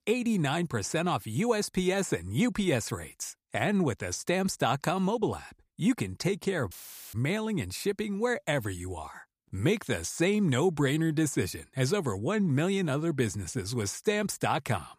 89% off USPS and UPS rates, and with the Stamps.com mobile app. You can take care of mailing and shipping wherever you are. Make the same no brainer decision as over 1 million other businesses with Stamps.com.